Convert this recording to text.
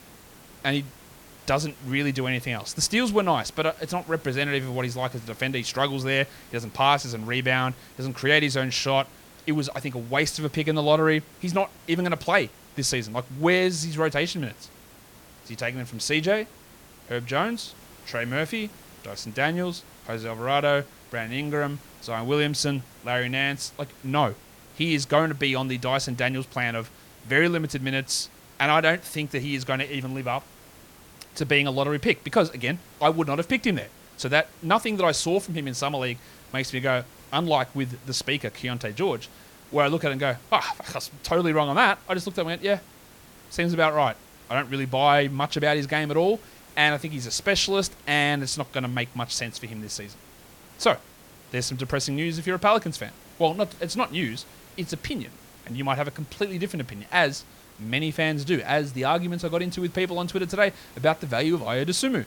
And he doesn't really do anything else. The steals were nice, but it's not representative of what he's like as a defender. He struggles there. He doesn't pass, he doesn't rebound, he doesn't create his own shot. It was, I think, a waste of a pick in the lottery. He's not even going to play this season. Like, where's his rotation minutes? Is he taking them from CJ, Herb Jones, Trey Murphy, Dyson Daniels, Jose Alvarado, Brandon Ingram, Zion Williamson, Larry Nance? Like, no. He is going to be on the Dyson Daniels plan of very limited minutes. And I don't think that he is going to even live up to being a lottery pick because again, I would not have picked him there. So that nothing that I saw from him in summer league makes me go. Unlike with the speaker, Keontae George, where I look at it and go, Oh, fuck, I am totally wrong on that. I just looked at it and went, yeah, seems about right. I don't really buy much about his game at all. And I think he's a specialist, and it's not going to make much sense for him this season. So, there's some depressing news if you're a Pelicans fan. Well, not it's not news, it's opinion. And you might have a completely different opinion, as many fans do, as the arguments I got into with people on Twitter today about the value of Sumu